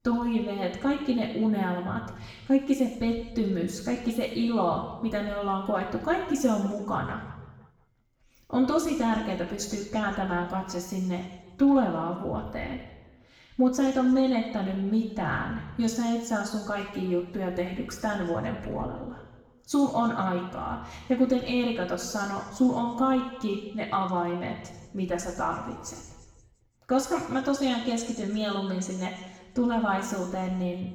toiveet, kaikki ne unelmat, kaikki se pettymys, kaikki se ilo, mitä me ollaan koettu, kaikki se on mukana. On tosi tärkeää pystyä kääntämään katse sinne tulevaan vuoteen. Mutta sä et ole menettänyt mitään, jos sä et saa sun kaikki juttuja tehdyksi tämän vuoden puolella. Sul on aikaa. Ja kuten Erika tuossa sanoi, sul on kaikki ne avaimet, mitä sä tarvitset koska mä tosiaan keskityn mieluummin sinne tulevaisuuteen, niin